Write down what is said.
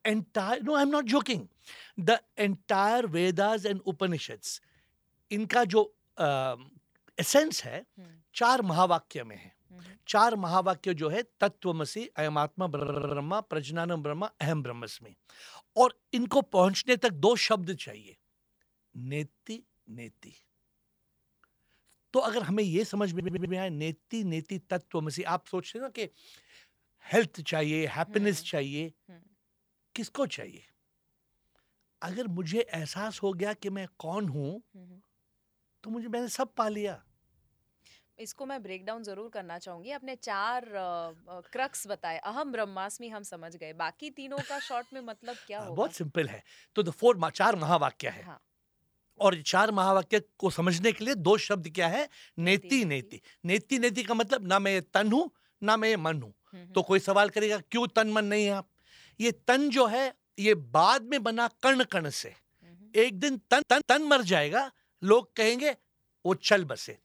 है the entire no I am not जोंकिंग the entire and Upanishads इनका जो एसेन्स है चार महावाक्य में है चार महावाक्य जो है तत्वमसी अयमात्मा ब्रह्मा प्रज्ञानम ब्रह्मा अहम ब्रह्मास्मि और इनको पहुंचने तक दो शब्द चाहिए नेति नेति तो अगर हमें यह समझ में आए नेति नेति तत्वमसी आप सोचते रहे हो कि हेल्थ चाहिए हैप्पीनेस चाहिए चाहिए अगर मुझे एहसास हो गया कि मैं कौन हूं तो मुझे मैंने सब पा लिया इसको मतलब क्या बहुत सिंपल है तो फोर चार महावाक्य है हाँ। और चार महावाक्य को समझने के लिए दो शब्द क्या है नेति ने तन हूं ना मैं मन हूं तो कोई सवाल करेगा क्यों तन मन नहीं है आप ये तन जो है ये बाद में बना कर्ण कर्ण से एक दिन तन मर जाएगा लोग कहेंगे वो चल बसे